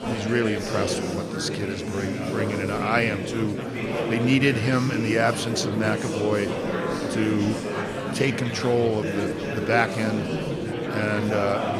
really impressed with what this kid is bring bringing. And I am too. They needed him in the absence of McAvoy to take control of the the back end, and uh